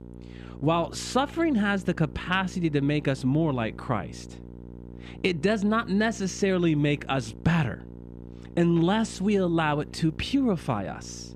While suffering has the capacity to make us more like Christ, it does not necessarily make us better unless we allow it to purify us.